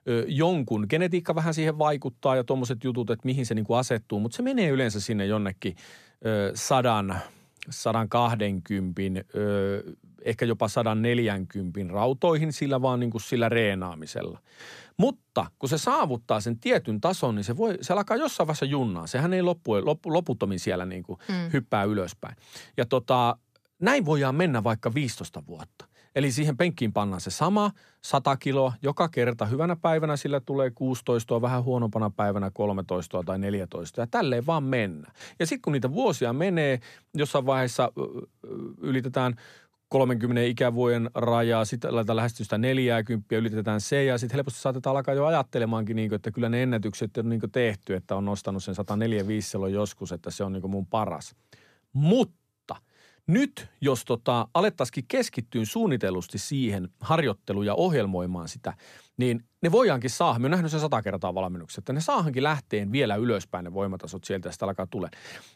öö, jonkun, genetiikka vähän siihen vaikuttaa ja tuommoiset jutut, että mihin se niinku asettuu, mutta se menee yleensä sinne jonnekin 120. Öö, sadan, sadan ehkä jopa 140 rautoihin sillä vaan niin kuin sillä reenaamisella. Mutta kun se saavuttaa sen tietyn tason, niin se voi, se alkaa jossain vaiheessa junnaa. Sehän ei lop, loputtomiin siellä niin kuin hmm. hyppää ylöspäin. Ja tota, näin voidaan mennä vaikka 15 vuotta. Eli siihen penkkiin pannaan se sama 100 kiloa joka kerta. Hyvänä päivänä sillä tulee 16, vähän huonompana päivänä 13 tai 14. Ja tälleen vaan mennä. Ja sitten kun niitä vuosia menee, jossain vaiheessa ylitetään, 30 ikävuoden rajaa, laitetaan lähestystä 40, ylitetään se ja sitten helposti saatetaan alkaa jo ajattelemaankin, että kyllä ne ennätykset on tehty, että on nostanut sen 104 selon joskus, että se on mun paras. Mutta nyt, jos tota, alettaisikin keskittyä suunnitelusti siihen harjoitteluun ja ohjelmoimaan sitä, niin ne voidaankin saada, me oon nähnyt sen sata kertaa valmennuksessa, että ne saahankin lähteen vielä ylöspäin ne voimatasot sieltä, ja sitä alkaa tulee.